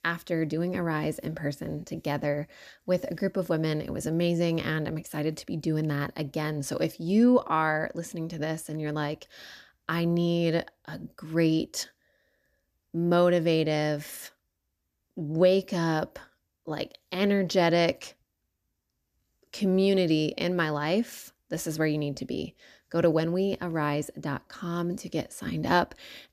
after doing a rise in person together with a group of women. It was amazing, and I'm excited to be doing that again. So, if you are listening to this and you're like, I need a great, motivative, wake up, like energetic community in my life, this is where you need to be. Go to whenwearise.com to get signed up.